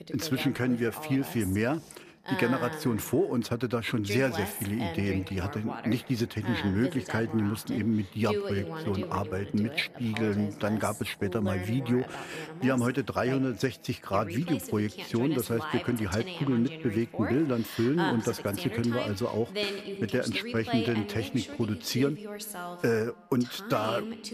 Inzwischen können wir viel, viel mehr. Die Generation vor uns hatte da schon sehr, sehr viele Ideen. Die hatte nicht diese technischen Möglichkeiten, die mussten eben mit dia arbeiten, mit Spiegeln. Dann gab es später mal Video. Wir haben heute 360 Grad Videoprojektion. Das heißt, wir können die Halbkugel mit bewegten Bildern füllen und das Ganze können wir also auch mit der entsprechenden Technik produzieren. Und da